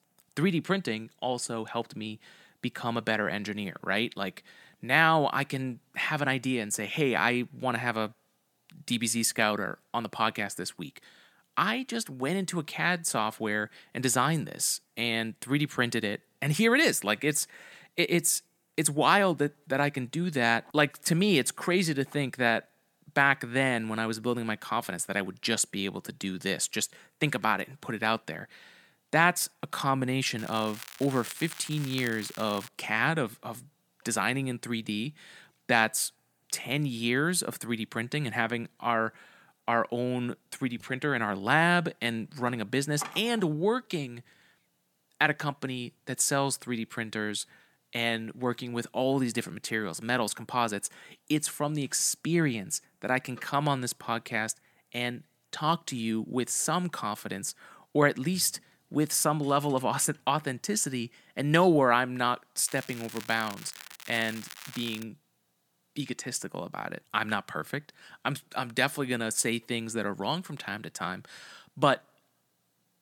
3D printing also helped me become a better engineer, right? Like now I can have an idea and say, "Hey, I want to have a DBZ scouter on the podcast this week." I just went into a CAD software and designed this and 3D printed it. And here it is. Like it's it's it's wild that, that I can do that. Like to me, it's crazy to think that back then when I was building my confidence that I would just be able to do this, just think about it and put it out there. That's a combination of over fifteen years of CAD of, of designing in 3D. That's 10 years of 3D printing and having our our own 3D printer in our lab and running a business and working at a company that sells 3D printers and working with all these different materials, metals, composites. It's from the experience that I can come on this podcast and talk to you with some confidence or at least with some level of authenticity and know where I'm not stepping over bounds and being egotistical about it. I'm not perfect. I'm I'm definitely going to say things that are wrong from time to time. But